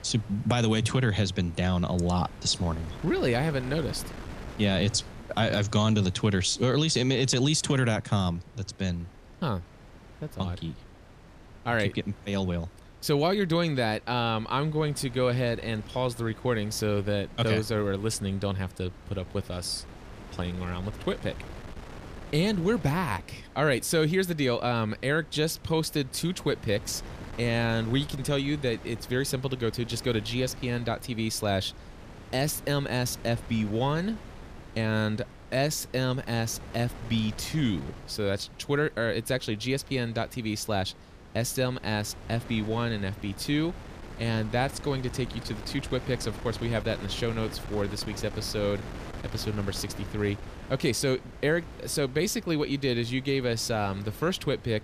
So, by the way, Twitter has been down a lot this morning. Really, I haven't noticed yeah it's I, i've gone to the twitter or at least it's at least twitter.com that's been huh that's funky odd. all right. I keep getting fail whale. so while you're doing that um, i'm going to go ahead and pause the recording so that okay. those that are listening don't have to put up with us playing around with twitpic and we're back all right so here's the deal Um, eric just posted two twitpics and we can tell you that it's very simple to go to just go to gspn.tv slash smsfb1 and SMSFB2. So that's Twitter. or It's actually gspn.tv slash SMSFB1 and FB2. And that's going to take you to the two twit picks. Of course, we have that in the show notes for this week's episode, episode number 63. Okay. So, Eric, so basically what you did is you gave us um, the first twit